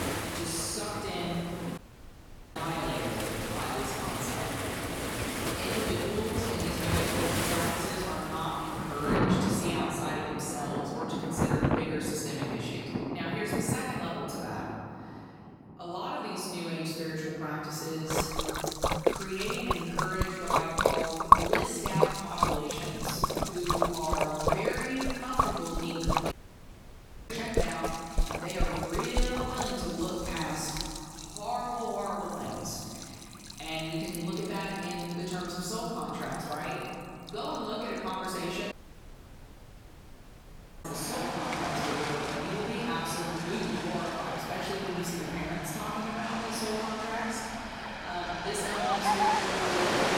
just sucked in annihilated by this concept. Individuals in these new age spiritual practices are not encouraged to see outside of themselves or to consider bigger systemic issues. Now, here's the second level to that. A lot of these new age spiritual practices create and encourage what I call blissed out populations who are very comfortable being complacent, checked out, and they are real willing to look past horrible, horrible things and we can look at that in the terms of soul contracts right go and look at a conversation of a soul contracts video and you will be absolutely horrified especially when you see the parents talking about these soul contracts um, this element of spiritual